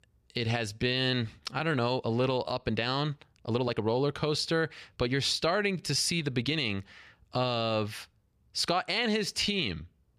it has been, I don't know, a little up and down a little like a roller coaster but you're starting to see the beginning of scott and his team